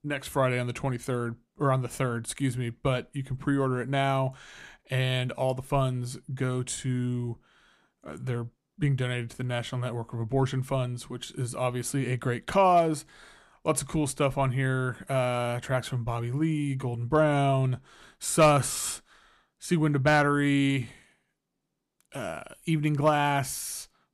next friday on the 23rd or on the 3rd excuse me but you can pre-order it now and all the funds go to uh, they're being donated to the national network of abortion funds which is obviously a great cause lots of cool stuff on here uh, tracks from bobby lee golden brown sus sea wind of battery uh, evening glass